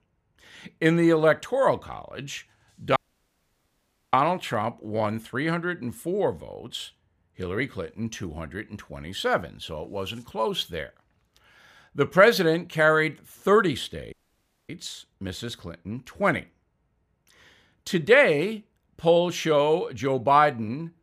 In the Electoral College, Donald Trump won 304 votes, Hillary Clinton 227, so it wasn't close there. The president carried 30 states, Mrs. Clinton 20. Today, polls show Joe Biden